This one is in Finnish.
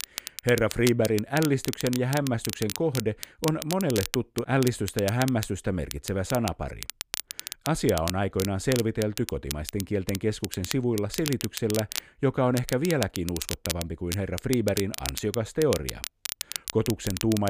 Herra Friberin ällistyksen ja hämmästyksen kohde on monelle tuttu ällistystä ja hämmästystä merkitsevä sanapari. Asia on aikoinaan selvitelty kotimaisten kielten keskuksen sivuilla selityksellä, joka on ehkä vieläkin uskottavampi kuin herra Friberin ansiokas teoria. Kotuksen